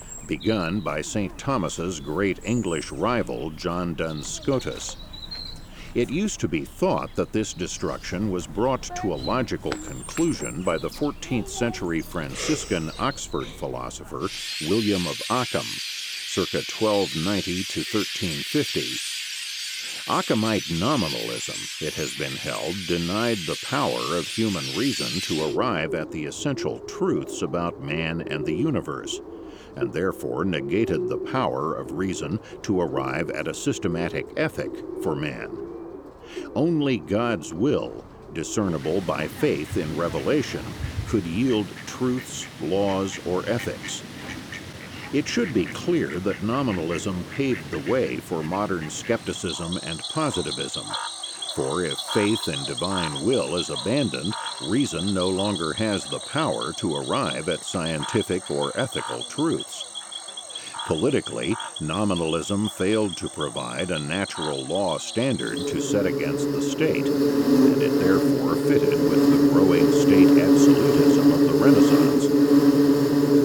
begun by St. Thomas's great English rival, John Duns Scotus. It used to be thought that this destruction was brought to a logical conclusion by the 14th century Franciscan Oxford philosopher William of Ockham circa 1290 to 1350 Ockhamite nominalism it has been held denied the power of human reason to arrive at the essential truths about man and the universe and therefore negated the power of reason to arrive at a systematic ethic for man only God's will, discernible by faith in revelation, could yield truths, laws, or ethics. It should be clear that nominalism paved the way for modern scepticism and positivism, for if faith in divine will is abandoned, reason no longer has the power to arrive at scientific or ethical truths. Politically, nominalism failed to provide a natural law standard to set against the state, and it therefore fitted with the growing state absolutism of the Renaissance.